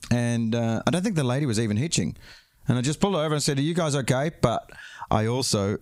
and uh, i don't think the lady was even hitching and i just pulled over and said are you guys okay but i also